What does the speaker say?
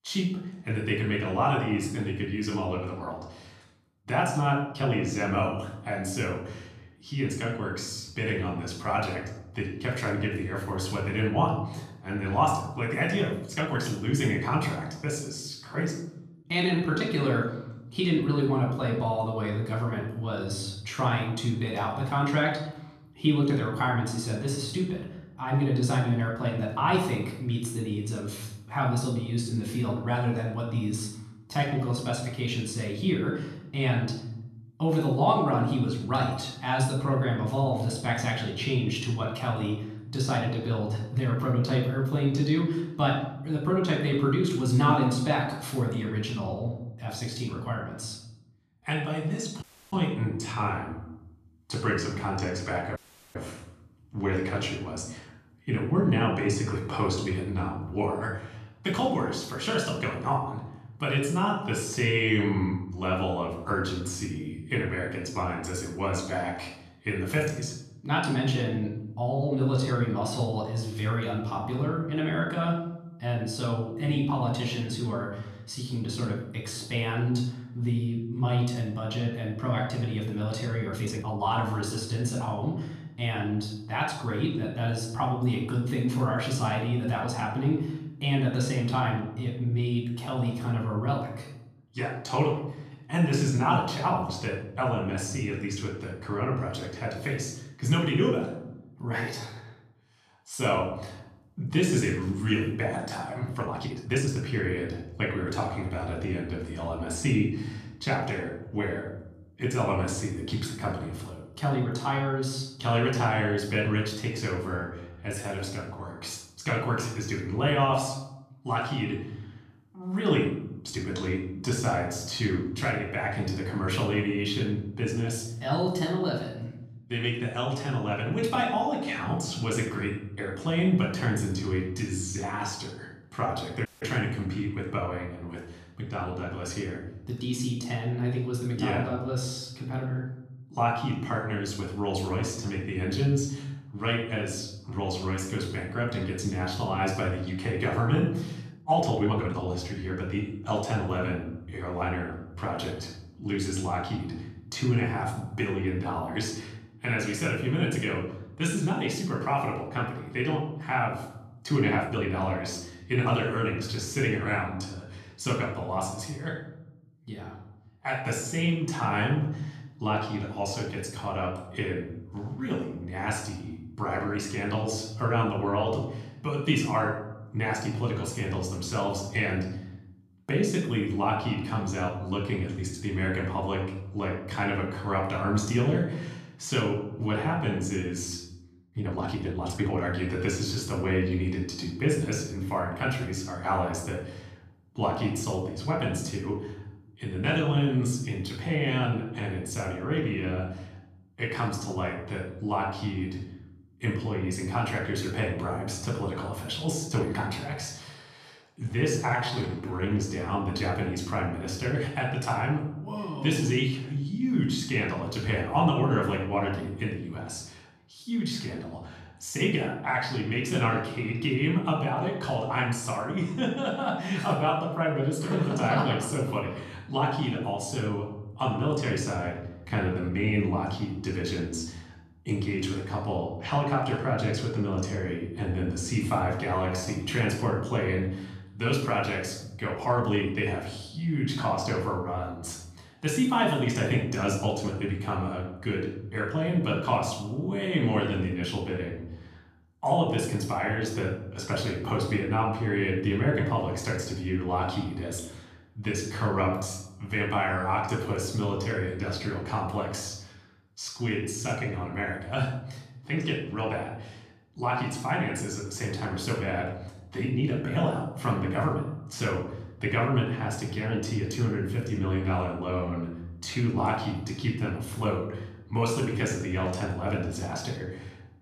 cheap, and that they could make a lot of these and they could use them all over the world. That's not Kelly's MO. And so he and Skunkworks bidding on this project. They kept trying to give the Air Force what they didn't want and they lost it. Like the idea of Skunkworks losing a contract, this is crazy. And in particular, he didn't really want to play ball the way the government was trying to bid out the contract. He looked at the requirements. He said, This is stupid. I'm going to design you an airplane that I think meets the needs of how this will be used in the field rather than what these technical specifications say here. And over the long run, he was right. As the program evolved, the specs actually changed to what Kelly decided to build their prototype airplane to do. But the prototype they produced was not in spec for the original. F 16 requirements. And by this point in time, to bring some context back of where the country was, you know, we're now basically post Vietnam War. The Cold War is for sure still going on, but it's not the same level of urgency in Americans' minds as it was back in the 50s. Not to mention, all military muscle is very unpopular in America. And so, any politicians who are seeking to sort of expand the might and budget and proactivity of the military are facing a lot of resistance at home, and that's great. That that is probably a good thing for our society that that was happening. And at the same time, it made Kelly kind of a relic. Yeah, totally. And this is not a challenge that LMSC, at least with the Corona Project, had to face because nobody knew about it. Right. So. This is a really bad time for Lockheed. This is the period, like we were talking about at the end of the LMSC chapter, where it's LMSC that keeps the company afloat. Kelly retires. Kelly retires. Ben Rich takes over as head of Skunk Works. Skunk Works is doing layoffs. Lockheed really stupidly decides to try to get back into the commercial aviation business. L 1011. They make the L 1011, which by all accounts was a great. Airplane, but turns into a disaster project. They're trying to compete with Boeing and with McDonnell Douglas here. The DC 10, I think, was the McDonnell yeah. Douglas competitor. Lockheed partners with Rolls Royce to make the engines right as Rolls Royce goes bankrupt and gets nationalized by the UK government. All told, we won't go into the whole history here, but the L 1011 airliner project loses Lockheed $2.5 billion. And as we said a few minutes ago, this is not a super profitable company. They don't have $2.5 billion in other earnings just sitting around to soak up the losses here. Yeah. At the same time, Lockheed also gets caught up in really nasty bribery scandals around the world. But these are nasty political scandals themselves. And basically, Lockheed comes out looking, at least to the American public, like kind of a corrupt arms dealer. So, what happens is, you know, Lockheed and lots of people would argue that this is just the way you needed to do business in foreign countries, our allies that Lockheed sold these weapons to in the Netherlands, in Japan, and in Saudi Arabia. It comes to light that Lockheed employees and contractors are paying bribes to political officials to win mm-hmm. contracts. This actually brings down the Japanese prime minister at the time. Whoa. This is a huge scandal in Japan, on the order of like Watergate in the US. Huge scandal. Sega actually makes an arcade game about it called I'm Sorry about the prime minister at the time. Like, so funny. Lockheed also, on the military side, kind of the main Lockheed divisions engage with a couple helicopter projects with the military and then the C5 Galaxy transport plane. Those projects go horribly. They have huge cost overruns. The C5, at least, I think, does ultimately become a good airplane, but costs way more than the initial bidding. All of this conspires that, especially post Vietnam period, the American public starts to view Lockheed as this corrupt vampire octopus military industrial complex squid sucking on America. Things get real bad. Lockheed's finances at the same time are so bad they need a bailout from the government. So the government has to guarantee a two hundred fifty million dollar loan to Lockheed to keep them afloat. Mostly because of the L ten eleven disaster,